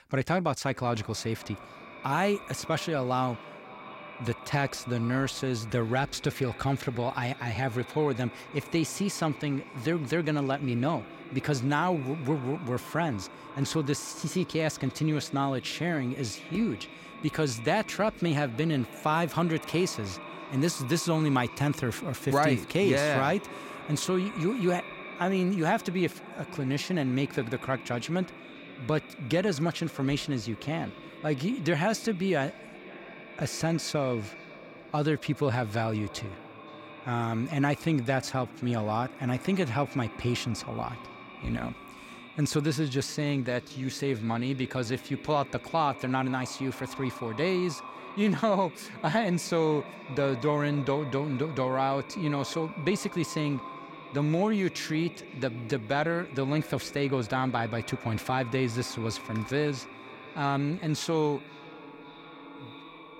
but i talked about psychological safety i especially allow the techs, the nurses the reps to feel comfortable i, I have have with them if they see something they're they're going to let me know because now we're, we're we're friends and so the ccks continuous knowledge sharing is huge because that trap may have been in 500 cases and this is this is only my 10th or, or 15th right. case yeah. right and so you you ha- i mean you have to be a, f- a clinician and make the the correct judgment but get as much information as you can like there has to be a a sense of other people have value too, um, and I think that's helped me a lot. And I think it helped my patients a lot, you know. And so this is just saying that you save money because if you pull out the cloth, they're not in the ICU for three, four days, you know. and so the door in, door, not door out, you know. So basically saying, the more you treat, the the better. The length of stay goes down by by two point five days. This was from Viz, um, and so.